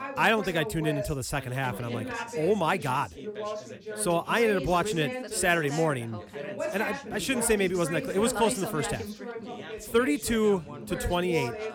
I don't think I tuned in until the second half, and I'm like, oh my God. So I ended up watching it Saturday morning. And I, I shouldn't say maybe it wasn't that close. It was close in the first half. 32 to 28.